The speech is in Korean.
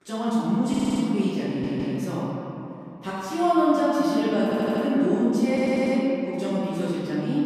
정무직 회의 자리에서 박지원 원장 지시를 받은 노은채 국정원 비서실장이